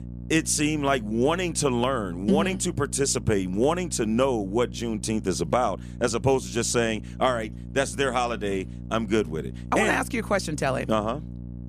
It seemed like wanting to learn, wanting mm-hmm. to participate, wanting to know what Juneteenth is about, as opposed to just saying, All right, that's their holiday. I'm good with it. I and- wanna ask you a question, Telly. Uh huh.